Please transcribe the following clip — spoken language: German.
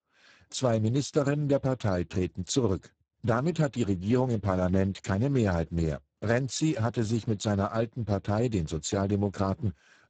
Zwei Ministerinnen der Partei treten zurück. Damit hat die Regierung im Parlament keine Mehrheit mehr. Renzi hatte sich mit seiner alten Partei, den Sozialdemokraten,